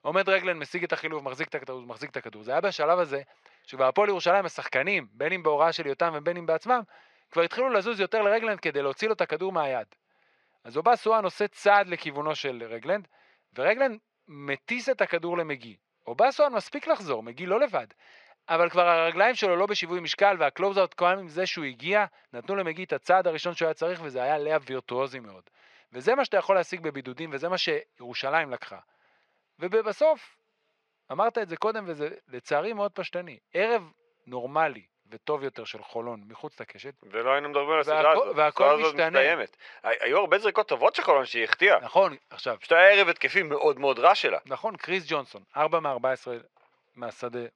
עומד רגלנד, משיג את החילוף, מחזיק, את... מחזיק את הכדור. זה היה בשלב הזה, שבהפועל ירושלים, השחקנים, בין אם בהוראה של יותם ובין אם בעצמם, כבר התחילו לזוז יותר לרגלנד כדי להוציא לו את הכדור מהיד. אז זו בא סואן עושה צעד מטיס את הכדור למגי, אובסואן מספיק לחזור, מגי לא לבד, אבל כבר הרגליים שלו לא בשיווי משקל, וה-close-out עם זה שהוא הגיע, נתנו למגי את הצעד הראשון שהוא היה צריך, וזה היה לאה וירטואוזי מאוד. וזה מה שאתה יכול להשיג בבידודים, וזה מה שירושלים לקחה. ובסוף, אמרת את זה קודם, וזה לצערי מאוד פשטני, ערב נורמלי. וטוב יותר של חולון מחוץ לקשת. ולא היינו מדברים על הסדרה הזאת. והכל הזאת משתענת. היו הרבה זריקות טובות של חולון שהיא החטיאה. נכון, עכשיו... פשוט היה ערב התקפים מאוד מאוד רע שלה. נכון, קריס ג'ונסון, 4 מ-14 מהשדה